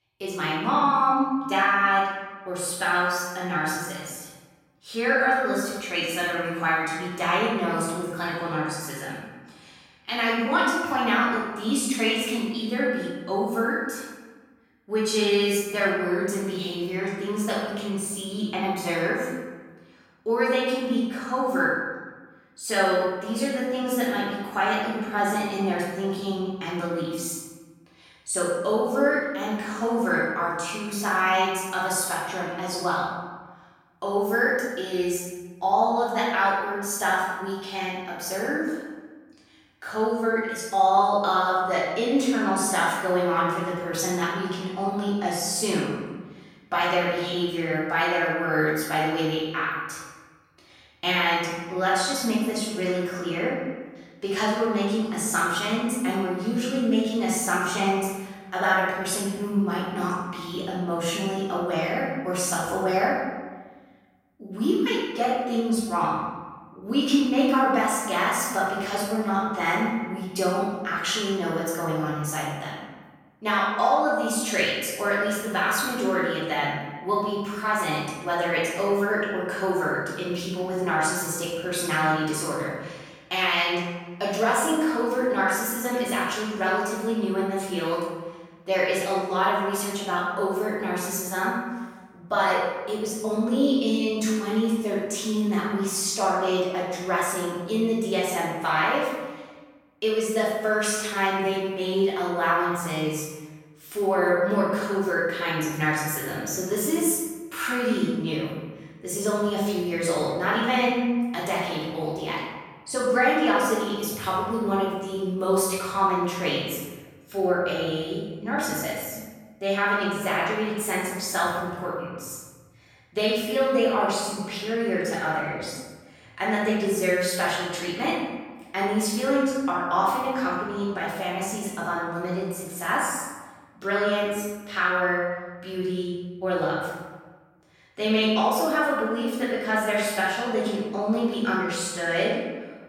is my mom, dad, or spouse a narcissist? Here are the list of traits that are required to be diagnosed with clinical narcissism. And I want to point out that these traits can either be overt, which is their words and behavior, things that we can see and observe, or they can be covert. So these are the things that might be quietly present in their thinking and beliefs. So, overt and covert are two sides of a spectrum as well. Overt is all of the outward stuff we can observe, covert is all of the internal stuff going on for the person that we can only assume by their behavior, by their words, by the way they act. And let's just make this really clear. Because we're making assumptions and we're usually making assumptions about a person who might not be emotionally aware or self aware, we might get things wrong. We can make our best guess, but because we're not them, we don't actually know what's going on inside of them. Now, all of these traits, or at least the vast majority of them, will be present, whether it's overt or covert, in people with narcissistic personality disorder. And Addressing covert narcissism is actually relatively new in the field. There is a lot of research about overt narcissism, but it was only in 2013 that we started addressing in the DSM-5, it was the first time they made allowances for more covert kinds of narcissism. So this is pretty new. This is only a few years old, not even a decade old yet. So, grandiosity is probably one of the most common traits for a narcissist. They have an exaggerated sense of self importance. They feel they are superior to others and that they deserve special treatment. And these feelings are often accompanied by fantasies of unlimited success, brilliance, power, beauty, or love. They may also have a belief that because they're special, they can only be understood.